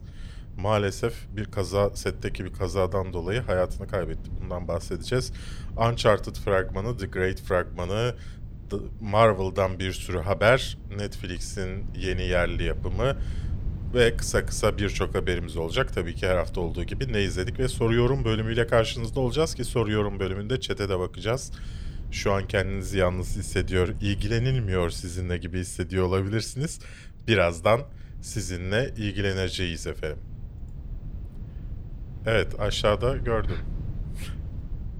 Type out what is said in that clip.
maalesef bir kaza setteki bir kazadan dolayı hayatını kaybetti. Bundan bahsedeceğiz. Uncharted Fragmanı, The Great Fragmanı, The Marvel'dan bir sürü haber, Netflix'in yeni yerli yapımı ve kısa kısa birçok haberimiz olacak. Tabii ki her hafta olduğu gibi ne izledik ve soruyorum bölümüyle karşınızda olacağız ki soruyorum bölümünde çete de bakacağız şu an kendinizi yalnız hissediyor, ilgilenilmiyor sizinle gibi hissediyor olabilirsiniz. Birazdan sizinle ilgileneceğiz efendim. Evet aşağıda gördüm.